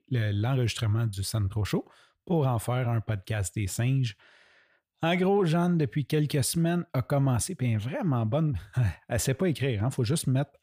le, l'enregistrement du San Show. Pour en faire un podcast des singes. En gros, Jeanne, depuis quelques semaines, a commencé, puis vraiment bonne. Elle ne sait pas écrire, il hein? faut juste mettre